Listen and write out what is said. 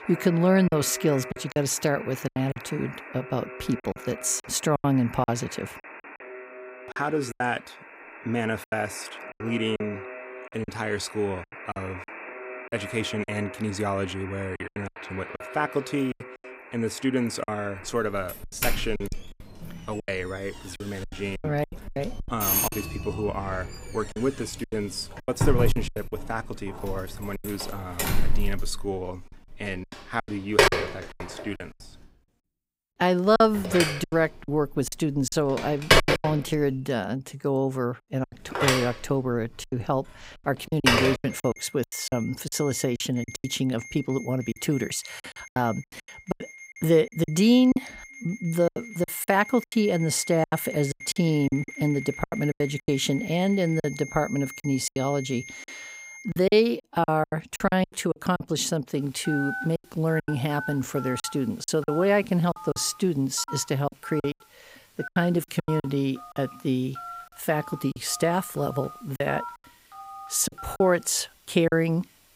You can learn those skills, but you have gotta start with an attitude about people that's strong and positive. How does that manifest leading an entire school of education and kinesiology where you're interacting with, with faculty and the students are sort of a, a section? Away, right? Because you're managing, right, right, um, all these people who are working with the students. What's the relationship with faculty for someone who's um, a dean of a school, and how do you have an effect on students? I love the direct work with students, so i I volunteered uh, to go over in Oct- early October to help our community engagement folks with some facilitation and teaching of people that want to be tutors, um, but the the dean the the faculty and the staff as a team in the department of education and in the department of kinesiology they are trying to accomplish something to make learning happen for their students so the way i can help those students is to help create the kind of community at the faculty staff level that supports caring